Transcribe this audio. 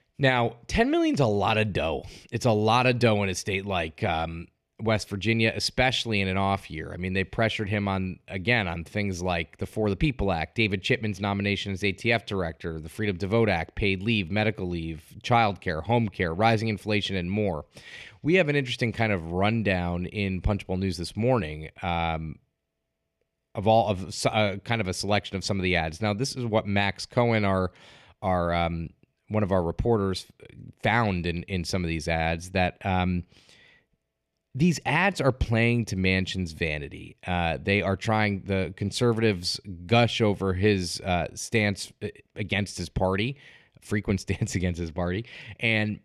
now 10 million is a lot of dough it's a lot of dough in a state like um West Virginia, especially in an off year. I mean, they pressured him on again on things like the For the People Act, David Chipman's nomination as ATF director, the Freedom to Vote Act, paid leave, medical leave, childcare, home care, rising inflation, and more. We have an interesting kind of rundown in Punchable News this morning um, of all of uh, kind of a selection of some of the ads. Now, this is what Max Cohen, our our um, one of our reporters, found in in some of these ads that. Um, these ads are playing to Mansion's vanity. Uh, they are trying the conservatives gush over his uh, stance against his party, frequent stance against his party, and